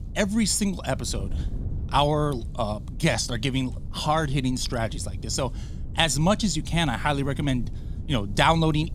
every single episode our uh, guests are giving hard-hitting strategies like this. So as much as you can i highly recommend you know downloading